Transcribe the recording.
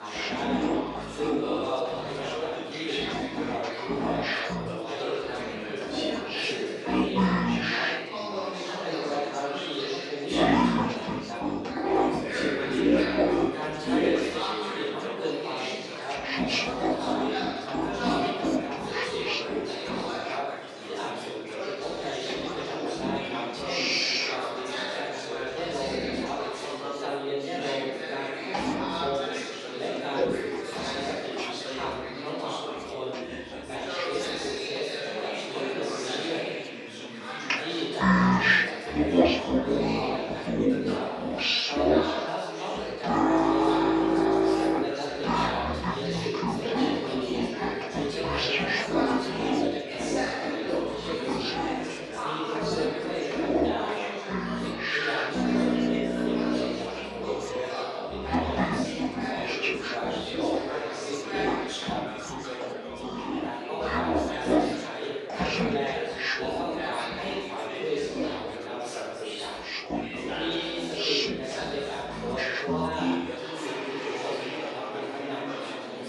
az olyan mindennapi örömeit keresik, mint az evés, a leértékelt áruk a Walmartban, és azt, hogy lemennek a tengerpartra, és isznak egy, nem tudom, kókusz, dió, tej, koktélt, vagy mit tudom én, micsodát, és nem azt mondom, hogy ezek a dolgok rosszak, de de én mindig úgy képzeltem őket, hogy biztos van egy olyan pont, ami ezen túlmutat, és ö, nem vagyok benne biztos, hogy van a legtöbbüknél. Nyilván van... Közöttük is olyan, akinek van, most, hogy mondjam, olyan szót, hogy mélysége.